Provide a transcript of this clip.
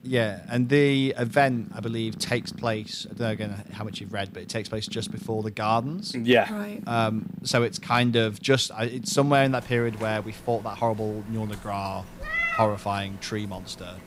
it? yeah. And the event, I believe, takes place. I don't know again how much you've read, but it takes place just before the gardens. Yeah, right. Um, so it's kind of just it's somewhere in that period where we fought that horrible Neornegra, horrifying tree monster